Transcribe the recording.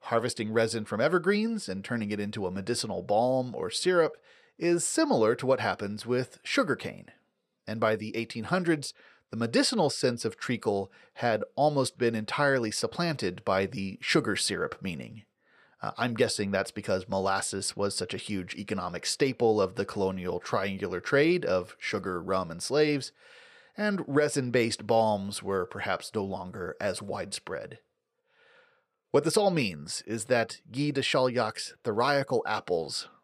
Harvesting resin from evergreens and turning it into a medicinal balm or syrup is similar to what happens with sugarcane. And by the 1800s, the medicinal sense of treacle had almost been entirely supplanted by the sugar syrup meaning. Uh, I'm guessing that's because molasses was such a huge economic staple of the colonial triangular trade of sugar, rum, and slaves, and resin based balms were perhaps no longer as widespread what this all means is that guy de chauliac's theriacal apples